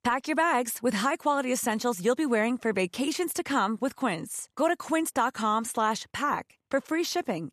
Pack your bags with high quality essentials you'll be wearing for vacations to come with Quince. Go to quince.com/pack for free shipping